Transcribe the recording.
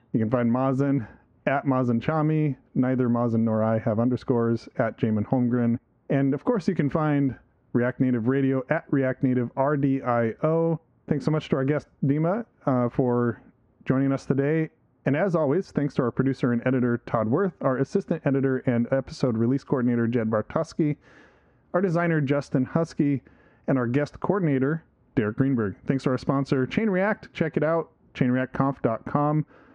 you can find Mazen at Mazen Chami. Neither Mazen nor I have underscores at Jamin Holmgren. And of course, you can find React Native Radio at React Native RDIO. Thanks so much to our guest, Dima. Uh, for joining us today. And as always, thanks to our producer and editor, Todd worth, our assistant editor and episode release coordinator, Jed Bartoski, our designer, Justin Husky, and our guest coordinator, Derek Greenberg. Thanks to our sponsor, Chain React. Check it out, chainreactconf.com.